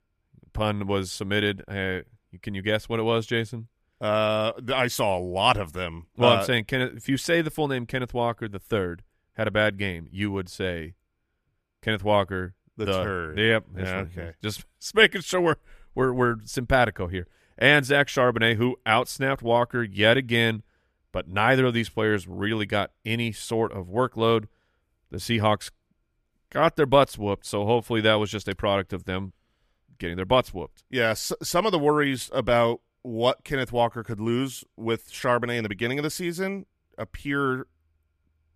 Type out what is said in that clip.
Pun was submitted. Hey, can you guess what it was, Jason? Uh I saw a lot of them. Well, but- I'm saying Kenneth if you say the full name Kenneth Walker the third had a bad game, you would say Kenneth Walker. The, the turd. Yep. Yeah, one, okay. Just, just making sure we're, we're we're simpatico here. And Zach Charbonnet, who outsnapped Walker yet again, but neither of these players really got any sort of workload. The Seahawks got their butts whooped, so hopefully that was just a product of them getting their butts whooped. Yeah. S- some of the worries about what Kenneth Walker could lose with Charbonnet in the beginning of the season appear